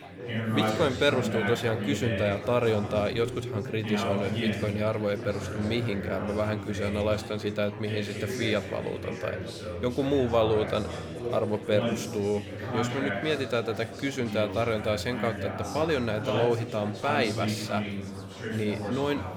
Bitcoin perustuu tosiaan kysyntä ja tarjontaa. Jotkuthan on kritisoinut, että Bitcoinin arvo ei perustu mihinkään. Mä vähän kyseenalaistan sitä, että mihin sitten fiat-valuutan tai jonkun muun valuutan arvo perustuu. Jos me nyt mietitään tätä kysyntää ja tarjontaa sen kautta, että paljon näitä louhitaan päivässä, niin noin